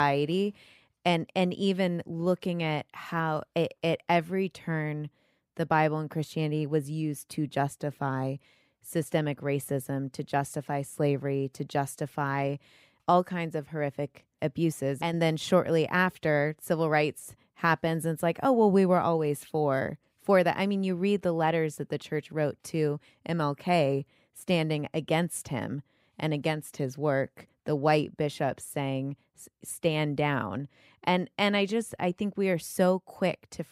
yeah. and, and even looking at how it, at every turn, the Bible and Christianity was used to justify systemic racism, to justify slavery, to justify all kinds of horrific abuses, and then shortly after, civil rights happens, and it's like, oh well, we were always for for that. I mean, you read the letters that the church wrote to MLK, standing against him and against his work the white bishops saying stand down and, and i just i think we are so quick to